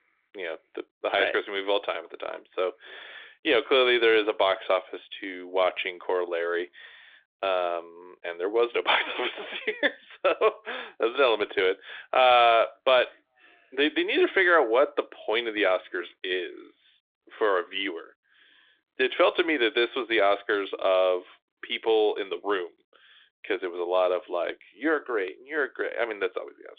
you know the, the highest grossing right. movie of all time at the time, so you know clearly there is a box office to watching Corollary. Um, and there was no box office this year, so there's an element to it. Uh, but they they need to figure out what the point of the Oscars is for a viewer. It felt to me that this was the Oscars of people in the room because it was a lot of like you're great and you're great. I mean that's always the